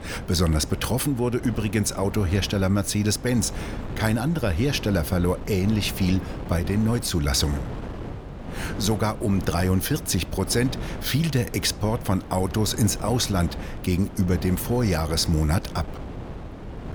Besonders betroffen wurde übrigens Autohersteller Mercedes-Benz. Kein anderer Hersteller verlor ähnlich viel bei den Neuzulassungen. Sogar um 43 Prozent fiel der Export von Autos ins Ausland gegenüber dem Vorjahresmonat ab.